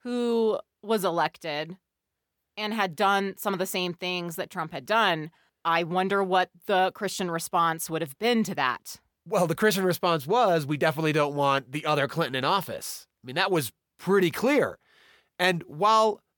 who was elected and had done some of the same things that Trump had done. I wonder what the Christian response would have been to that. Well, the Christian response was we definitely don't want the other Clinton in office. I mean, that was pretty clear. And while